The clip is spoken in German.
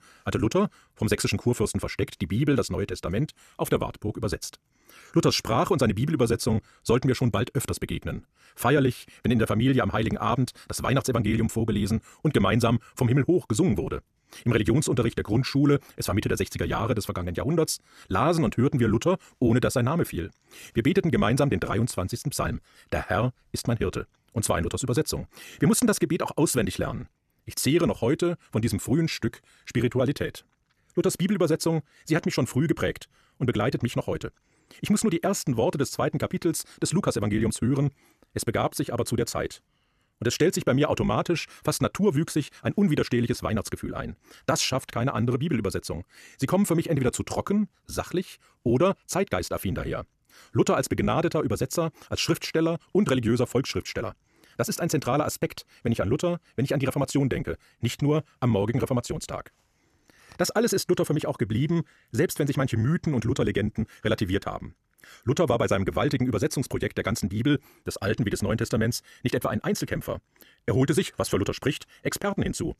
hatte Luther vom sächsischen Kurfürsten versteckt die Bibel, das Neue Testament, auf der Wartburg übersetzt. Luthers Sprache und seine Bibelübersetzung sollten wir schon bald öfters begegnen. Feierlich, wenn in der Familie am Heiligen Abend das Weihnachtsevangelium vorgelesen und gemeinsam vom Himmel hoch gesungen wurde. Im Religionsunterricht der Grundschule, es war Mitte der 60er Jahre des vergangenen Jahrhunderts, lasen und hörten wir Luther, ohne dass sein Name fiel. Wir beteten gemeinsam den 23. Psalm. Der Herr ist mein Hirte. Und zwar in Luthers Übersetzung. Wir mussten das Gebet auch auswendig lernen. Ich zehre noch heute von diesem frühen Stück Spiritualität. Luthers Bibelübersetzung, sie hat mich schon früh geprägt und begleitet mich noch heute. Ich muss nur die ersten Worte des zweiten Kapitels des Lukasevangeliums hören. Es begab sich aber zu der Zeit. Und es stellt sich bei mir automatisch, fast naturwüchsig, ein unwiderstehliches Weihnachtsgefühl ein. Das schafft keine andere Bibelübersetzung. Sie kommen für mich entweder zu trocken, sachlich oder zeitgeistaffin daher. Luther als begnadeter Übersetzer, als Schriftsteller und religiöser Volksschriftsteller. Das ist ein zentraler Aspekt, wenn ich an Luther, wenn ich an die Reformation denke, nicht nur am morgigen Reformationstag. Das alles ist Luther für mich auch geblieben, selbst wenn sich manche Mythen und Lutherlegenden relativiert haben. Luther war bei seinem gewaltigen Übersetzungsprojekt der ganzen Bibel, des Alten wie des Neuen Testaments, nicht etwa ein Einzelkämpfer. Er holte sich, was für Luther spricht, Experten hinzu,